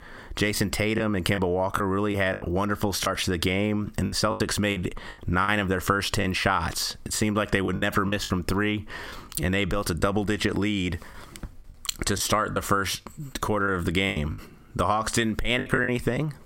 Jason Tatum and Kimball Walker really had a wonderful starts to the game, and the Celtics made. 9 of their first 10 shots. It seemed like they would never miss from 3 and they built a double digit lead to start the first quarter of the game. The Hawks didn't panic or anything.